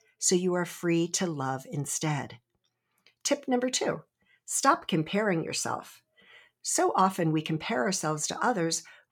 so you are free to love instead tip number 2 stop comparing yourself so often we compare ourselves to others